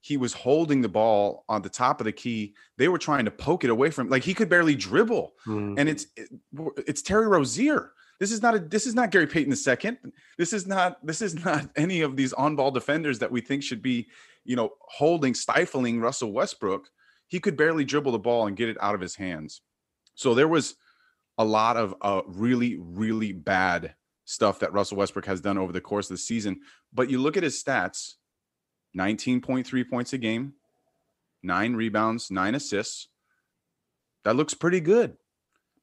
he was holding the ball on the top of the key they were trying to poke it away from him. like he could barely dribble mm-hmm. and it's it, it's terry rozier this is not a this is not gary payton the second this is not this is not any of these on-ball defenders that we think should be you know holding stifling russell westbrook he could barely dribble the ball and get it out of his hands so there was a lot of uh, really really bad stuff that russell westbrook has done over the course of the season but you look at his stats 19.3 points a game, 9 rebounds, 9 assists. That looks pretty good.